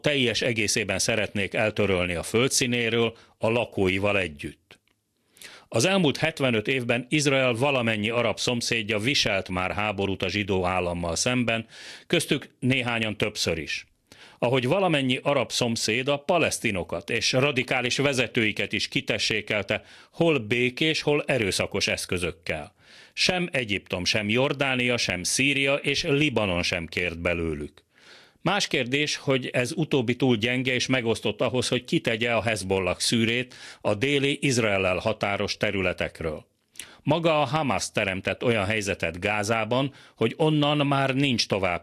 teljes egészében szeretnék eltörölni a földszínéről a lakóival együtt. Az elmúlt 75 évben Izrael valamennyi arab szomszédja viselt már háborút a zsidó állammal szemben, köztük néhányan többször is ahogy valamennyi arab szomszéd a palesztinokat és radikális vezetőiket is kitessékelte, hol békés, hol erőszakos eszközökkel. Sem Egyiptom, sem Jordánia, sem Szíria és Libanon sem kért belőlük. Más kérdés, hogy ez utóbbi túl gyenge és megosztott ahhoz, hogy kitegye a Hezbollah szűrét a déli Izrael határos területekről. Maga a Hamas teremtett olyan helyzetet Gázában, hogy onnan már nincs